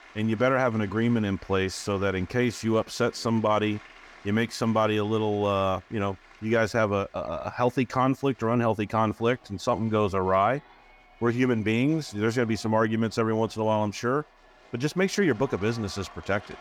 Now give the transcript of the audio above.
and you better have an agreement in place so that in case you upset somebody, you make somebody a little, uh, you know, you guys have a, a healthy conflict or unhealthy conflict and something goes awry. We're human beings. There's going to be some arguments every once in a while, I'm sure, but just make sure your book of business is protected.